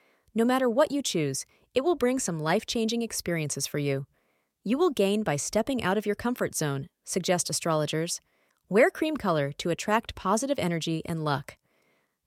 No matter what you choose, it will bring some life-changing experiences for you. You will gain by stepping out of your comfort zone, suggest astrologers, wear cream color to attract positive energy and luck.